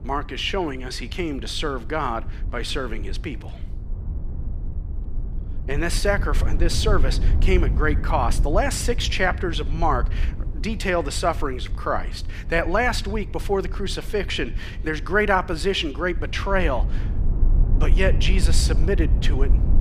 Mark is showing us he came to serve God by serving his people. And this, sacrifice, this service came at great cost. The last six chapters of Mark detail the sufferings of Christ. That last week before the crucifixion, there's great opposition, great betrayal, but yet Jesus submitted to it